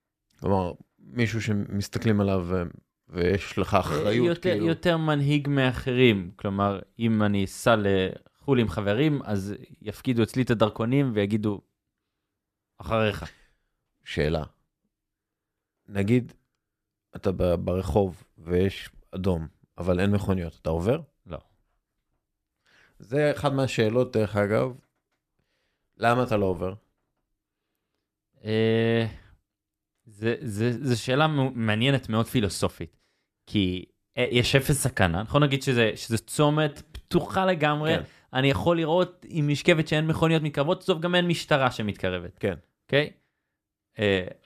כלומר, מישהו שמסתכלים עליו... ויש לך אחריות יותר כאילו. יותר מנהיג מאחרים, כלומר, אם אני אסע לחול עם חברים, אז יפקידו אצלי את הדרכונים ויגידו, אחריך. שאלה. נגיד, אתה ברחוב ויש אדום, אבל אין מכוניות, אתה עובר? לא. זה אחת מהשאלות, דרך אגב. למה אתה לא עובר? אה... זו שאלה מעניינת מאוד פילוסופית. כי יש אפס סכנה נכון נגיד שזה, שזה צומת פתוחה לגמרי כן. אני יכול לראות עם משכבת שאין מכוניות מתקרבות טוב גם אין משטרה שמתקרבת כן אוקיי. Okay.